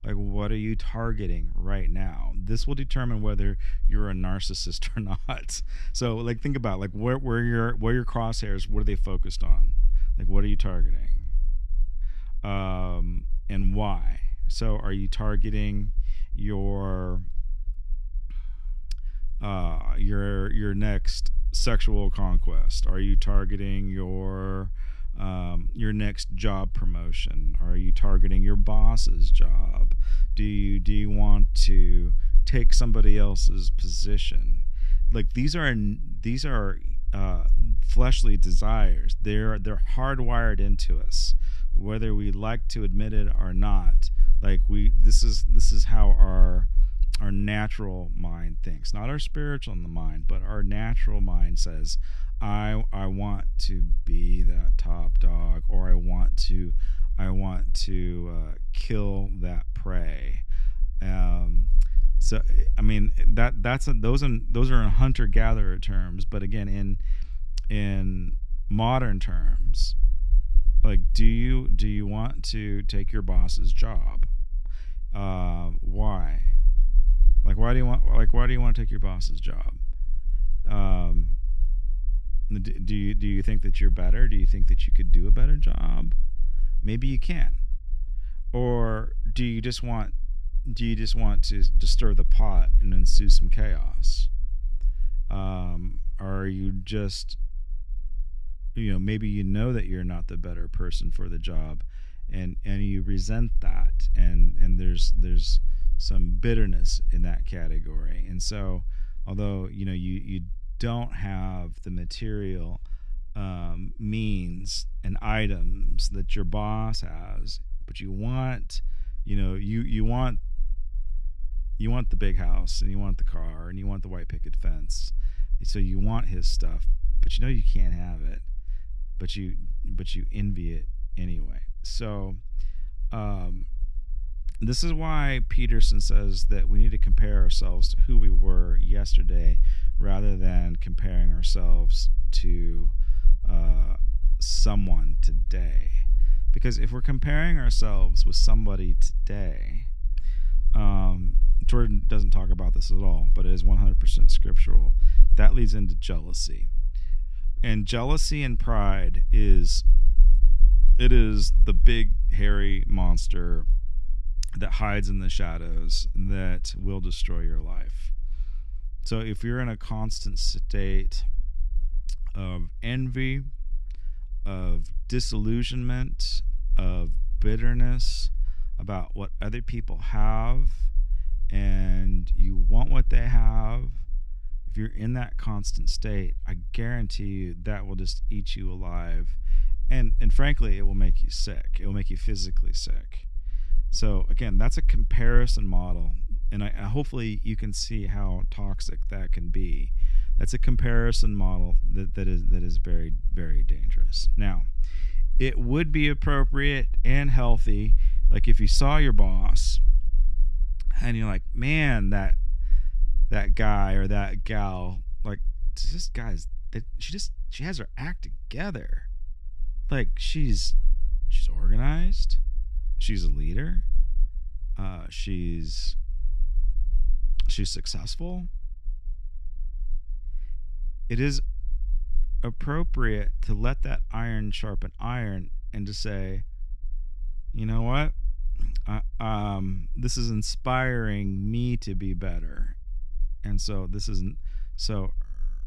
like what are you targeting right now this will determine whether you're a narcissist or not so like think about like where where are your where are your crosshairs what are they focused on like what are you targeting um and why so are you targeting your uh, your your next sexual conquest are you targeting your um, your next job promotion are you targeting your boss's job do you do you want to take somebody else's position like these are these are uh, fleshly desires they're they're hardwired into us whether we like to admit it or not like we this is this is how our our natural mind thinks, not our spiritual in the mind, but our natural mind says, I, "I want to be that top dog, or I want to, I want to uh, kill that prey." Um, so, I mean that, that's a, those, are in, those are in hunter-gatherer terms, but again in in modern terms, like do you do you want to take your boss's job? Uh, why? Like why do you want like why do you want to take your boss's job? Um do you, do you think that you're better? Do you think that you could do a better job? Maybe you can. Or do you just want do you just want to disturb the pot and ensue some chaos? Um or are you just you know maybe you know that you're not the better person for the job and and you resent that and and there's there's some bitterness in that category. And so although, you know, you you don't have the material um means and items that your boss has, but you want, you know, you you want you want the big house and you want the car and you want the white picket fence. And so you want his stuff, but you know you can't have it, but you but you envy it anyway. So um this is why Peterson says that we need to compare ourselves to who we were yesterday, rather than comparing ourselves to uh, someone today. Because if we're comparing ourselves with somebody today, um, Jordan doesn't talk about this at all, but it is one hundred percent scriptural. That leads into jealousy, and jealousy and pride is—it is the big hairy monster. That hides in the shadows that will destroy your life. So, if you're in a constant state of envy, of disillusionment, of bitterness about what other people have, and you want what they have, if you're in that constant state, I guarantee you that will just eat you alive, and and frankly, it will make you sick. It will make you physically sick. So again, that's a comparison model, and I, I hopefully you can see how toxic that can be. That's a comparison model that, that is that is very very dangerous. Now, it would be appropriate and healthy, like if you saw your boss, and you're like, man, that that guy or that gal, like this guy's that she just she has her act together, like she's she's organized. She's a leader. Uh, she's she's successful. It is appropriate to let that iron sharpen iron, and to say, you know what, uh, um, this is inspiring me to be better. And so this is so